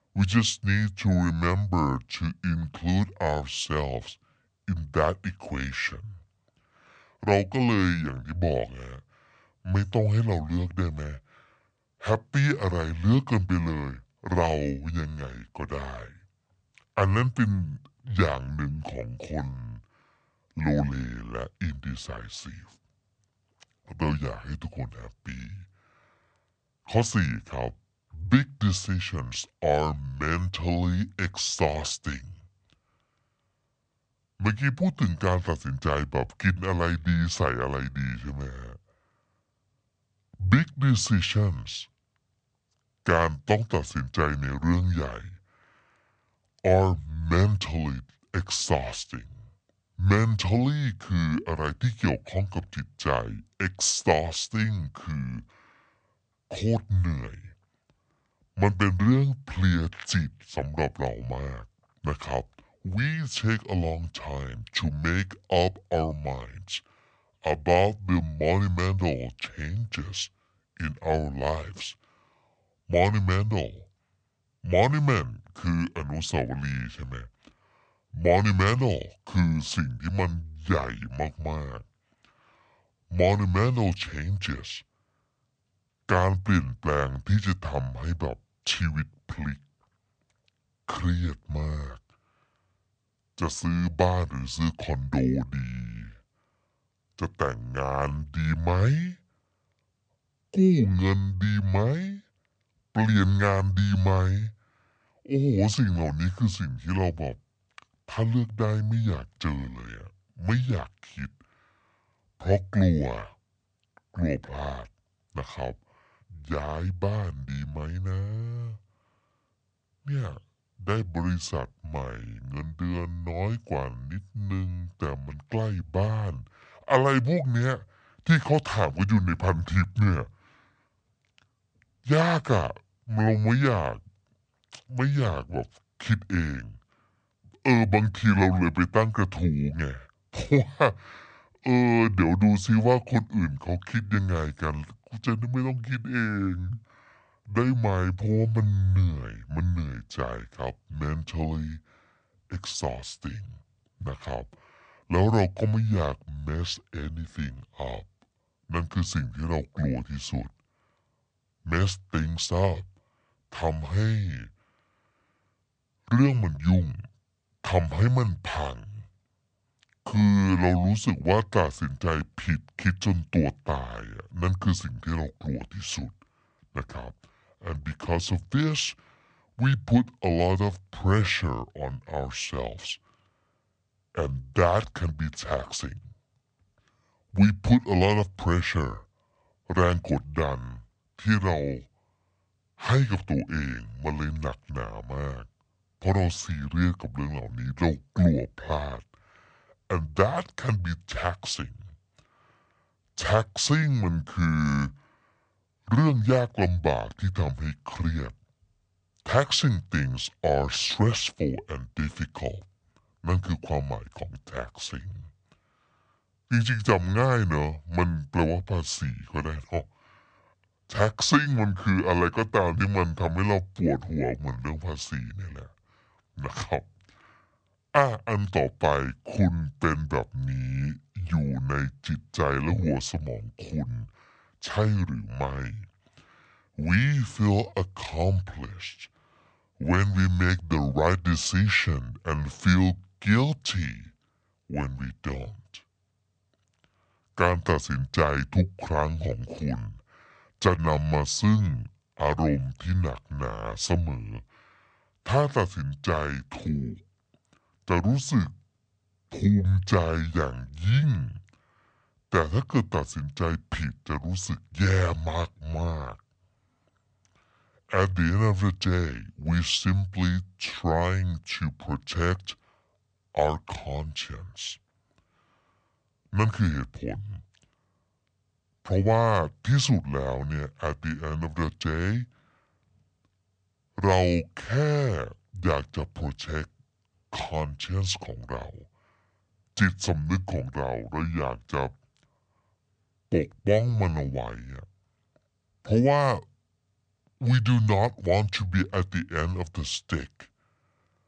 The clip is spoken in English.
We just need to remember to include ourselves in that equation เราก็เลยอย่างที่บอกไนะไม่ต้องให้เราเลือกได้ไหม Happy อะไรเลือกกันไปเลยเรายังไงก็ได้อันนั้นเป็นอย่างหนึ่งของคนโล l e และ indecisive เราอยากให้ทุกคนแฮปปี้ข้อสี่ครับ Big decisions are mentally exhausting เมื่อกี้พูดถึงการตัดสินใจแบบกินอะไรดีใส่อะไรดีใช่ไหมฮะ big decisions การต้องตัดสินใจในเรื่องใหญ่ are mentally exhausting mentally คืออะไรที่เกี่ยวข้องกับจิตใจ exhausting คือโคตรเหนื่อยมันเป็นเรื่องเพลียจิตสำหรับเรามากนะครับ we take a long time to make up our minds about the monumental changes in our lives monumental monument คืออนุสาวรีย์ใช่ไหม Monumental คือสิ่งที่มันใหญ่มากๆ Monumental Changes การเปลี่ยนแปลงที่จะทำให้แบบชีวิตพลิกเครียดมากจะซื้อบ้านหรือซื้อคอนโดดีจะแต่งงานดีไหมกู้เงินดีไหมเปลี่ยนงานดีไหมโอ้โหสิ่งเหล่านี้คือสิ่งที่เราแบบถ้าเลือกได้ไม่อยากเจอเลยอ่ะไม่อยากคิดเพราะกลัวกลัวพลาดนะครับย้ายบ้านดีไหมนะเนี่ยได้บริษัทใหม่เงินเดือนน้อยกว่านินดนึงแต่มันใกล้บ้านอะไรพวกเนี้ที่เขาถามก็อยู่ในพันทิปเนี่ยยากอะเราไม่อยากไม่อยากแบบคิดเองเออบางทีเราเลยไปตั้งกระทูงไงเพราะว่าเออเดี๋ยวดูซิว่าคนอื่นเขาคิดยังไงกันกูจะไม่ต้องคิดเองได้ไหมเพราะว่ามันเหนื่อยมันเหนื่อยใจครับ mentally exhausting นะครับแล้วเราก็ไม่อยาก mess anything up นั่นคือสิ่งที่เรากลัวที่สุด mess things up ทำใหเรื่องมันยุ่งทําให้มันพังคือเรารู้สึกว่าตัดสินใจผิดคิดจนตัวตายอ่ะนั่นคือสิ่งที่เรากลัวที่สุดนะครับ and because of this we put a lot of pressure on ourselves and that can be taxing we put a lot of pressure แรงกดดันที่เราให้กับตัวเองมันเลยหนักหนามากเพราะเราซีเรียสกับเรื่องเหล่านี้เรากลัวพลาด and that can be taxing pressure, can be taxing มันคือเรื่องยากลำบากที่ทำให้เครียด Taxing things are stressful and difficult. นั่นคือความหมายของ taxing. จริงๆจ,จำง่ายเนอะมันแปลว่าภาษีก็ได้เนาะ Taxing มันคืออะไรก็ตามที่มันทำให้เราปวดหัวเหมือนเรื่องภาษีนี่แหละนะครับอ่ะอันต่อไปคุณเป็นแบบนี้อยู่ในจิตใจและหัวสมองคุณใช่หรือไม่ We feel accomplished when we make the right decision and feel guilty when we don't. การตัดสินใจทุกครั้งของคุณจะนำมาซึ่งอารมณ์ที่หนักหนาเสมอถ้าตัดสินใจถูกจะรู้สึกภูมิใจอย่างยิ่งแต่ถ้าเกิดตัดสินใจผิดจะรู้สึกแย่มากๆ At day the the trying to protect end We're conscience of our simply นนั่่คือเเหตุผลพราาะวที่สุดแล้วเนี่ย at the end of the day เราแค่อยากจะ protect conscience ของเราจิตสำนึกของเราเราอยากจะปกป้องมันเอาไว้เพราะว่า we do not want to be at the end of the stick